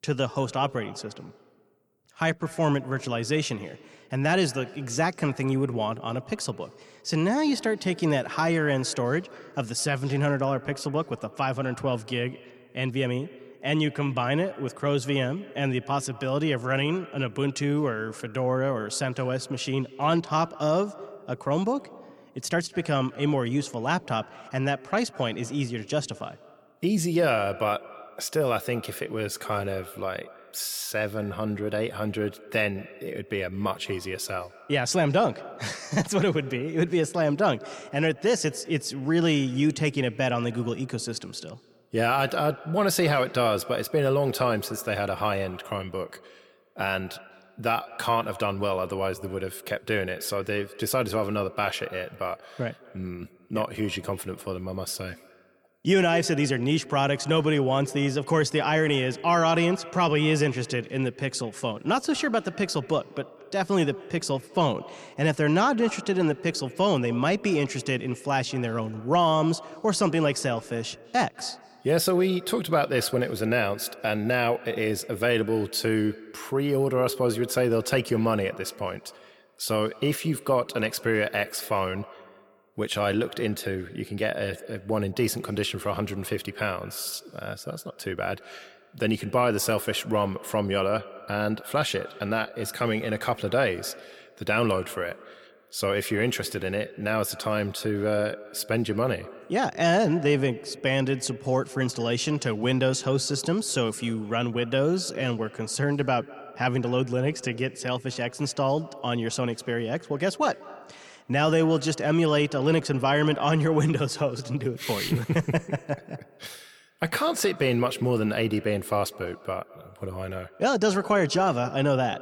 to the host operating system. High-performant virtualization here. And that is the exact kind of thing you would want on a Pixelbook. So now you start taking that higher-end storage of the $1,700 Pixelbook with the 512 gig NVMe, and you combine it with Crow's VM and the possibility of running an Ubuntu or Fedora or CentOS machine on top of a Chromebook. It starts to become a more useful laptop, and that price point is easier to justify. Easier, but still, I think if it was kind of like, 700 800 then it would be a much easier sell yeah slam dunk that's what it would be it would be a slam dunk and at this it's it's really you taking a bet on the google ecosystem still yeah i i want to see how it does but it's been a long time since they had a high-end chromebook and that can't have done well otherwise they would have kept doing it so they've decided to have another bash at it but right mm, not yeah. hugely confident for them i must say you and I have said these are niche products. Nobody wants these. Of course, the irony is our audience probably is interested in the Pixel phone. Not so sure about the Pixel book, but definitely the Pixel phone. And if they're not interested in the Pixel phone, they might be interested in flashing their own ROMs or something like Sailfish X. Yeah, so we talked about this when it was announced, and now it is available to pre order, I suppose you would say. They'll take your money at this point. So if you've got an Xperia X phone, which I looked into, you can get a, a, one in decent condition for £150. Uh, so that's not too bad. Then you can buy the Selfish ROM from Yoda and flash it. And that is coming in a couple of days, the download for it. So if you're interested in it, now is the time to uh, spend your money. Yeah. And they've expanded support for installation to Windows host systems. So if you run Windows and were concerned about having to load Linux to get Selfish X installed on your Sony Xperia X, well, guess what? Now they will just emulate a Linux environment on your Windows host and do it for you. I can't see it being much more than ADB and fast boot, but what do I know? Yeah, well, it does require Java. I know that.